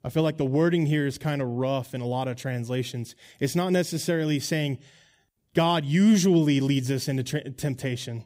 I feel like the wording here is kind of rough in a lot of translations. It's not necessarily saying God usually leads us into tra- temptation.